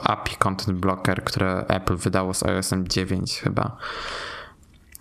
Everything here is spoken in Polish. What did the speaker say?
API content blocker, które Apple wydało z iOS 9 chyba.